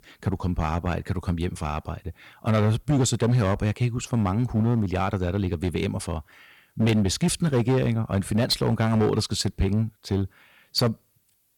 kan du komme på arbejde, kan du komme hjem fra arbejde? Og når der bygger så dem her op, og jeg kan ikke huske, hvor mange hundrede milliarder, der, der ligger VVM'er for, men med skiftende regeringer og en finanslov en gang om året, der skal sætte penge til, så